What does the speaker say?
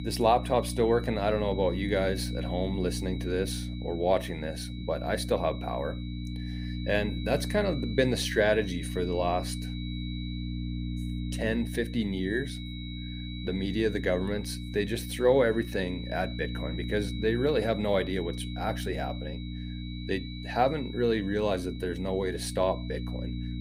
this laptop's still working, I don't know about you guys at home listening to this or watching this, but I still have power. And that's kind of been the strategy for the last 10, 15 years the media the governments they just throw everything at bitcoin because they really have no idea what's actually happening they haven't really realized that there's no way to stop bitcoin